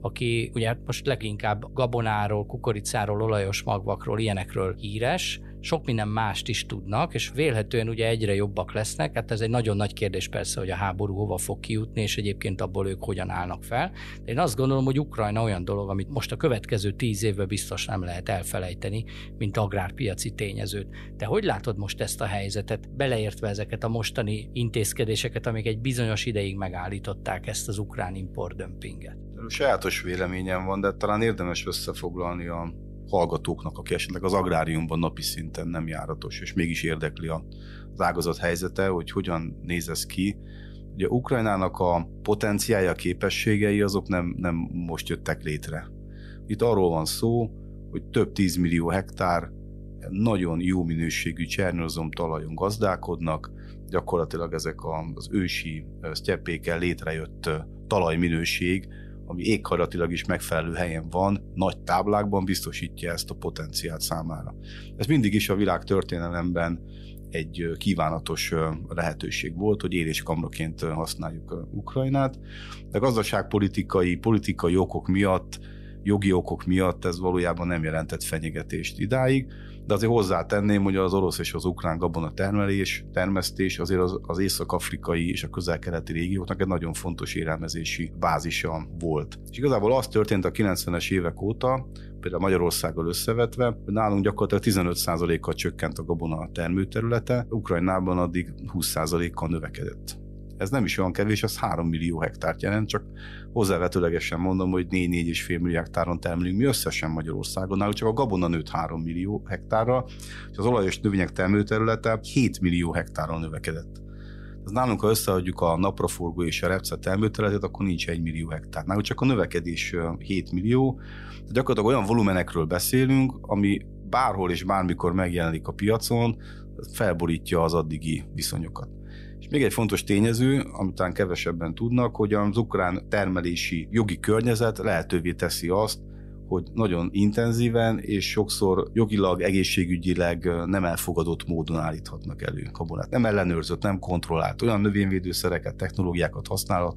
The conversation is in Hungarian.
aki ugye most leginkább gabonáról, kukoricáról, olajos magvakról, ilyenekről híres, sok minden mást is tudnak, és vélhetően ugye egyre jobbak lesznek, hát ez egy nagyon nagy kérdés persze, hogy a háború hova fog kijutni, és egyébként abból ők hogyan állnak fel. De én azt gondolom, hogy Ukrajna olyan dolog, amit most a következő tíz évben biztos nem lehet elfelejteni, mint agrárpiaci tényezőt. Te hogy látod most ezt a helyzetet, beleértve ezeket a mostani intézkedéseket, amik egy bizonyos ideig megállították ezt az ukrán import Sajátos véleményem van, de talán érdemes összefoglalni a hallgatóknak, aki esetleg az agráriumban napi szinten nem járatos, és mégis érdekli az ágazat helyzete, hogy hogyan néz ez ki. Ugye a Ukrajnának a potenciája, képességei azok nem, nem, most jöttek létre. Itt arról van szó, hogy több tíz millió hektár nagyon jó minőségű csernyozom talajon gazdálkodnak, gyakorlatilag ezek az ősi sztyepéken létrejött talajminőség, ami égharatilag is megfelelő helyen van, nagy táblákban biztosítja ezt a potenciált számára. Ez mindig is a világ történelemben egy kívánatos lehetőség volt, hogy kamroként használjuk Ukrajnát, de gazdaságpolitikai, politikai okok miatt, jogi okok miatt ez valójában nem jelentett fenyegetést idáig. De azért hozzátenném, hogy az orosz és az ukrán gabona termelés, termesztés azért az, észak-afrikai és a közel-keleti régióknak egy nagyon fontos érelmezési bázisa volt. És igazából az történt a 90-es évek óta, például Magyarországgal összevetve, hogy nálunk gyakorlatilag 15 kal csökkent a gabona termőterülete, a Ukrajnában addig 20 kal növekedett ez nem is olyan kevés, az 3 millió hektárt jelent, csak hozzávetőlegesen mondom, hogy 4-4,5 millió hektáron termelünk mi összesen Magyarországon, Náluk csak a Gabona nőtt 3 millió hektárra, és az olaj és növények termőterülete 7 millió hektáron növekedett. Az nálunk, ha összeadjuk a napraforgó és a repce termőterületet, akkor nincs 1 millió hektár. Náluk csak a növekedés 7 millió, tehát gyakorlatilag olyan volumenekről beszélünk, ami bárhol és bármikor megjelenik a piacon, felborítja az addigi viszonyokat. És még egy fontos tényező, amit kevesebben tudnak, hogy az ukrán termelési jogi környezet lehetővé teszi azt, hogy nagyon intenzíven és sokszor jogilag, egészségügyileg nem elfogadott módon állíthatnak elő kabonát. Nem ellenőrzött, nem kontrollált olyan növényvédőszereket, technológiákat